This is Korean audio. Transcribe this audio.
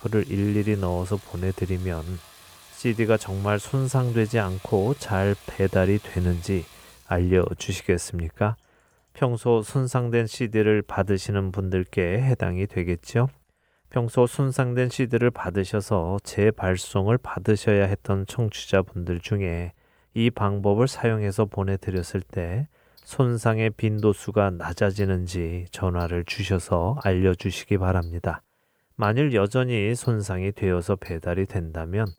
일일이 넣어서 보내드리면 CD가 정말 손상되지 않고 잘 배달이 되는지 알려주시겠습니까? 평소 손상된 CD를 받으시는 분들께 해당이 되겠죠? 평소 손상된 CD를 받으셔서 재발송을 받으셔야 했던 청취자분들 중에 이 방법을 사용해서 보내드렸을 때 손상의 빈도수가 낮아지는지 전화를 주셔서 알려주시기 바랍니다. 만일 여전히 손상이 되어서 배달이 된다면